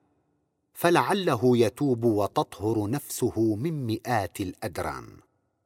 فلعله يتوب وتطهر نفسه من مئات الأدران